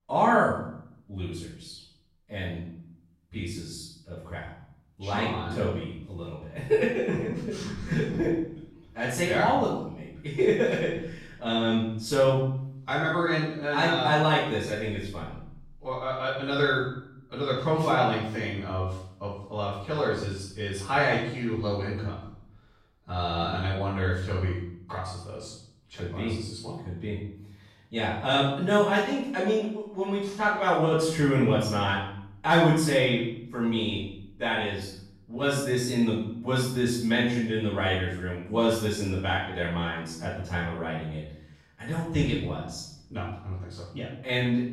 are losers and pieces of crap John. like Toby a little bit. I'd say yeah. all of them, maybe. um, so I remember, and uh, I, I like this. I think it's fun. Another, another profiling thing of of a lot of killers is is high IQ, low income. Uh, mm. And I wonder if Toby crosses those check boxes be. as well. Could be, yeah. Um, no, I think. I mean, when we talk about what's true and what's not, I would say for me that is. Was this in the? Was this mentioned in the writers' room? Was this in the back of their minds at the time of writing it? I don't think it was. No, I don't think so. Yeah, and